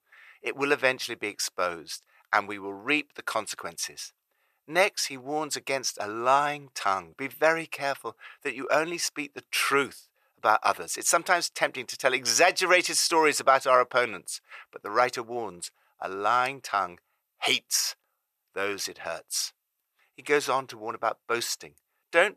it will eventually be exposed and we will reap the consequences. Next, he warns against a lying tongue. Be very careful that you only speak the truth about others. It's sometimes tempting to tell exaggerated stories about our opponents, but the writer warns a lying tongue hates those it hurts. He goes on to warn about boasting. Don't